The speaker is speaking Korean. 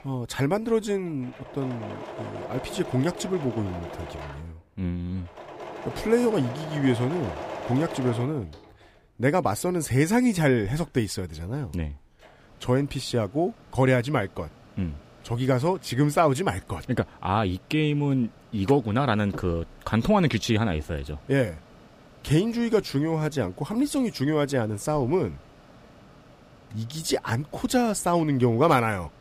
어, 잘 만들어진 어떤, 그, RPG 공략집을 보고 있는 듯한 기분이에요. 음. 플레이어가 이기기 위해서는 공약 집에서는 내가 맞서는 세상이 잘 해석돼 있어야 되잖아요. 네. 저 NPC하고 거래하지 말 것. 음. 저기 가서 지금 싸우지 말 것. 그러니까 아이 게임은 이거구나라는 그 간통하는 규칙이 하나 있어야죠. 예. 개인주의가 중요하지 않고 합리성이 중요하지 않은 싸움은 이기지 않고자 싸우는 경우가 많아요.